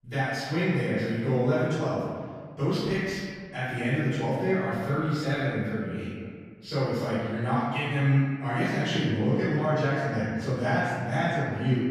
that swing there so you go 11 12. Those picks at the end of the 12th there are 37 and 38. So it's like you're not getting them, I guess actually look at Lamar Jackson there. So that's that's a butte